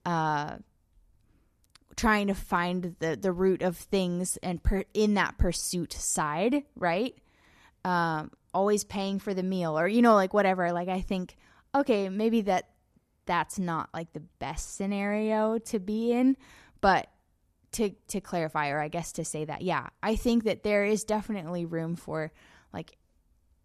trying to find the the root of things, and per, in that pursuit side, right? Um, always paying for the meal or you know like whatever like i think okay maybe that that's not like the best scenario to be in but to to clarify or i guess to say that yeah i think that there is definitely room for like